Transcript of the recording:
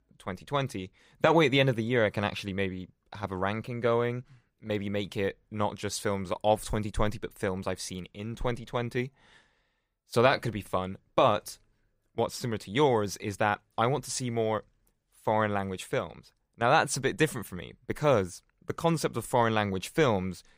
That way, at the end of the year, I can actually maybe have a ranking going maybe make it not just films of 2020 but films i've seen in 2020 so that could be fun but what's similar to yours is that i want to see more foreign language films now that's a bit different for me because the concept of foreign language films